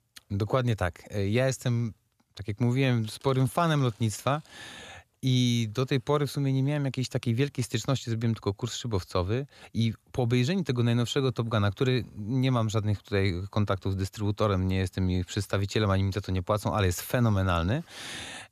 Dokładnie tak. Ja jestem. Tak jak mówiłem, sporym fanem lotnictwa i do tej pory w sumie nie miałem jakiejś takiej wielkiej styczności. zrobiłem tylko kurs szybowcowy i po obejrzeniu tego najnowszego top który nie mam żadnych tutaj kontaktów z dystrybutorem, nie jestem ich przedstawicielem, ani mi to, to nie płacą, ale jest fenomenalny.